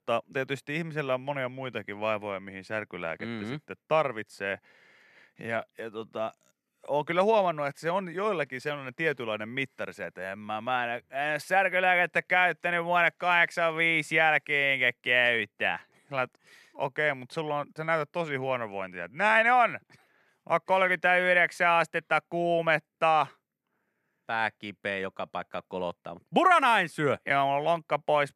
tietysti ihmisellä on monia muitakin vaivoja, mihin särkylääkettä mm-hmm. sitten tarvitsee. Ja, ja tota... Olen kyllä huomannut, että se on joillakin sellainen tietynlainen mittari että en mä, mä en, en käyttänyt jälkeen Okei, okay, mutta sulla on, se näyttää tosi huonovointia. Näin on! On 39 astetta kuumetta pää kipeä, joka paikka kolottaa. Puranain syö! Joo, on lonkka pois